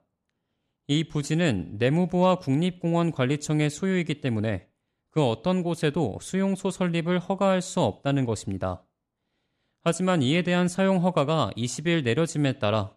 이 부지는 내무부와 국립공원관리청의 소유이기 때문에 그 어떤 곳에도 수용소 설립을 허가할 수 없다는 것입니다. 하지만 이에 대한 사용 허가가 20일 내려짐에 따라